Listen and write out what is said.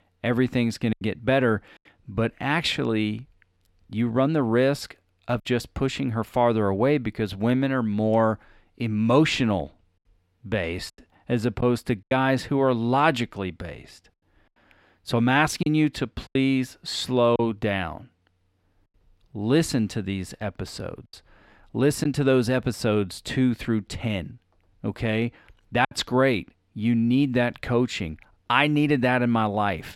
Everything's going to get better. But actually, you run the risk of just pushing her farther away because women are more emotional based as opposed to guys who are logically based so i'm asking you to please slow down listen to these episodes listen to those episodes 2 through 10 okay that's great you need that coaching i needed that in my life